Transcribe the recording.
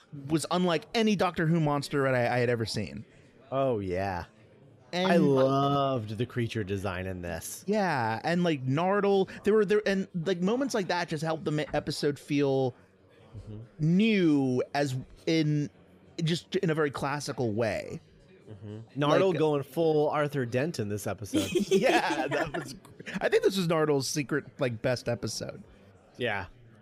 was unlike any Doctor Who monster that I, I had ever seen. Oh yeah, and, I loved um, the creature design in this. Yeah, and like Nardle, there were there and like moments like that just helped the episode feel mm-hmm. new, as in just in a very classical way. Mm-hmm. Nardle like, going full Arthur Denton this episode. yeah, yeah, that was great. I think this was Nardle's secret, like best episode. Yeah.